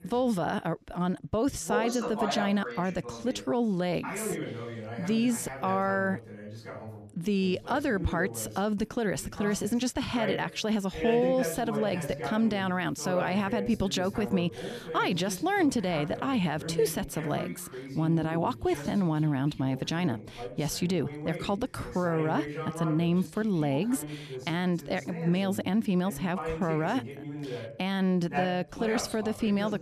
vulva or on both sides of the vagina are the clitoral legs these are the other parts of the clitoris. The clitoris isn't just the head, it actually has a whole set of legs that come down around. So I have had people joke with me, I just learned today that I have two sets of legs one that I walk with and one around my vagina. Yes, you do. They're called the crura. That's a name for legs. And males and females have crura. And the clitoris for the female, the